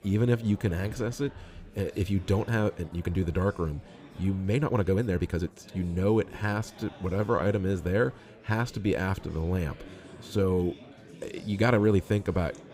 even if you can access it if you don't have and you can do the dark room you may not want to go in there because it's you know it has to whatever item is there has to be after the lamp so you got to really think about